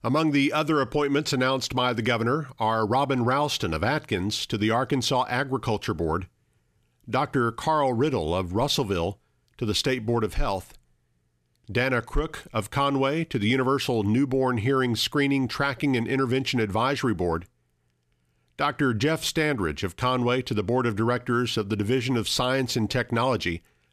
Among the other appointments announced by the governor are Robin Ralston of Atkins to the Arkansas Agriculture Board, Dr. Carl Riddle of Russellville to the State Board of Health. Dana Crook of Conway to the Universal Newborn Hearing Screening Tracking and Intervention Advisory Board, Dr. Jeff Standridge of Conway to the Board of Directors of the Division of Science and Technology